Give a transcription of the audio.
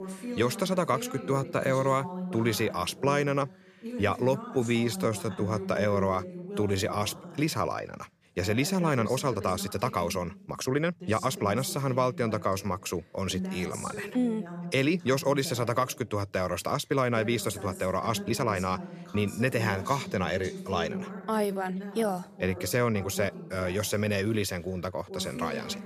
Josta 120 000 euroa tulisi asp ja loppu 15 000 euroa tulisi ASP-lisälainana. Ja se lisälainan osalta taas sitten takaus on maksullinen, ja ASP-lainassahan valtion takausmaksu on sitten ilmanen. Mm. Eli jos olisi se 120 000, 000 eurosta asp ja 15 000 euroa ASP-lisälainaa, niin ne tehdään kahtena eri lainana. Aivan, joo. Eli se on niinku se, jos se menee yli sen kuntakohtaisen rajan